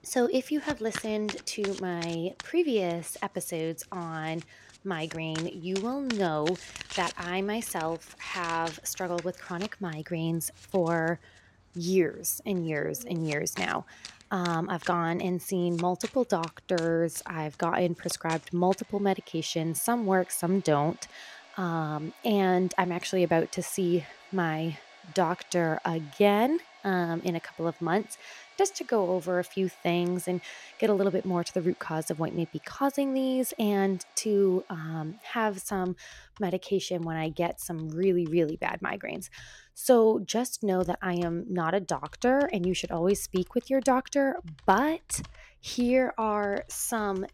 So if you have listened to my previous episodes on migraine, you will know that I myself have struggled with chronic migraines for Years and years and years now. Um, I've gone and seen multiple doctors. I've gotten prescribed multiple medications. Some work, some don't. Um, and I'm actually about to see my. Doctor again um, in a couple of months just to go over a few things and get a little bit more to the root cause of what may be causing these and to um, have some medication when I get some really, really bad migraines. So just know that I am not a doctor and you should always speak with your doctor, but here are some